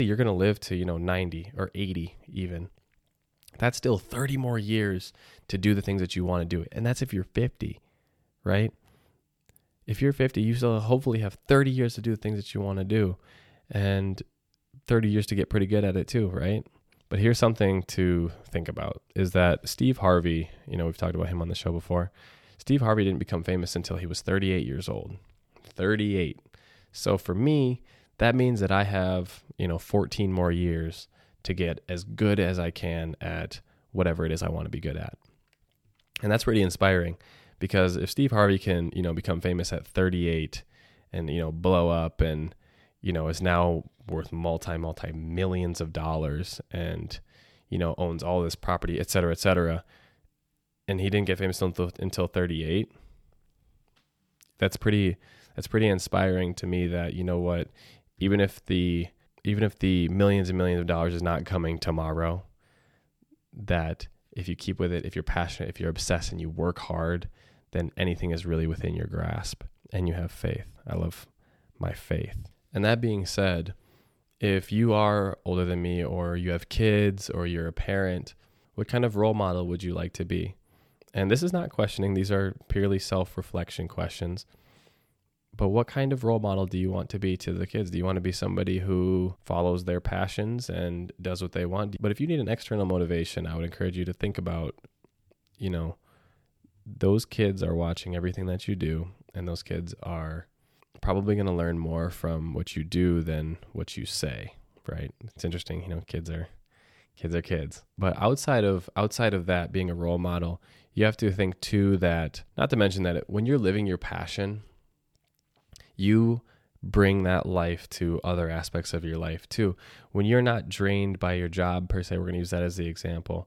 you're gonna live to you know 90 or 80 even that's still 30 more years to do the things that you want to do and that's if you're 50 right if you're 50 you still hopefully have 30 years to do the things that you want to do and 30 years to get pretty good at it too right but here's something to think about is that steve harvey you know we've talked about him on the show before steve harvey didn't become famous until he was 38 years old 38 so for me that means that i have you know 14 more years to get as good as i can at whatever it is i want to be good at and that's pretty really inspiring because if steve harvey can you know become famous at 38 and you know blow up and you know is now worth multi multi millions of dollars and you know owns all this property etc cetera, etc cetera, and he didn't get famous until, until 38 that's pretty that's pretty inspiring to me that you know what even if the even if the millions and millions of dollars is not coming tomorrow, that if you keep with it, if you're passionate, if you're obsessed and you work hard, then anything is really within your grasp and you have faith. I love my faith. And that being said, if you are older than me or you have kids or you're a parent, what kind of role model would you like to be? And this is not questioning, these are purely self reflection questions but what kind of role model do you want to be to the kids do you want to be somebody who follows their passions and does what they want but if you need an external motivation i would encourage you to think about you know those kids are watching everything that you do and those kids are probably going to learn more from what you do than what you say right it's interesting you know kids are kids are kids but outside of outside of that being a role model you have to think too that not to mention that when you're living your passion you bring that life to other aspects of your life too. When you're not drained by your job per se, we're going to use that as the example.